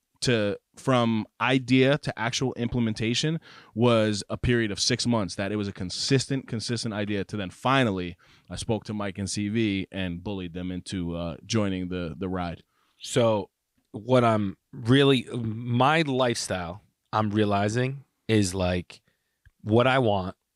to from idea to actual implementation was a period of six months that it was a consistent consistent idea to then finally i spoke to mike and cv and bullied them into uh, joining the the ride so what i'm really my lifestyle i'm realizing is like what i want